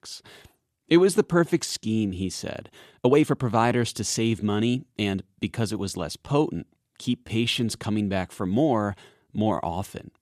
It was the perfect scheme, he said, a way for providers to save money and because it was less potent, Keep patients coming back for more, more often.